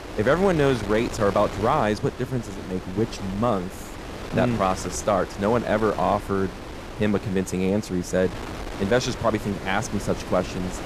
if everyone knows rates are about to rise what difference does it make which month that mm. process starts no one ever offered him a convincing answer he said Investors probably think asking such questions